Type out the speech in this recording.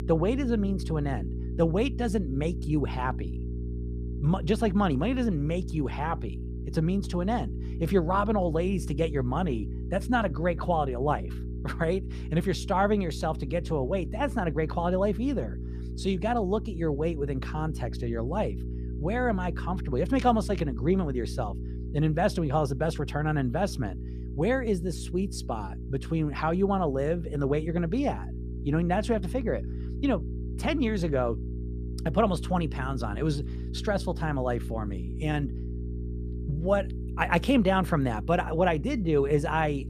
the weight is a means to an end the weight doesn't make you happy Mo- just like money money doesn't make you happy it's a means to an end if you're robbing old ladies to get your money that's not a great quality of life Right. And if you're starving yourself to get to a weight, that's not a great quality of life either. So you've got to look at your weight within context of your life. Where am I comfortable? You have to make almost like an agreement with yourself. An investment we call is the best return on investment. Where is the sweet spot between how you want to live and the weight you're going to be at? You know, and that's where you have to figure it. You know, 10 years ago, I put almost 20 pounds on. It was a stressful time of life for me. And what I came down from that. But what I did do is i